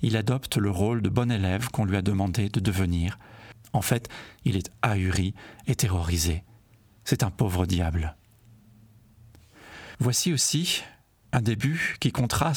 il adopte le rôle de bon élève qu'on lui a demandé de devenir. En fait, il est ahuri et terrorisé. C'est un pauvre diable. Voici aussi un début qui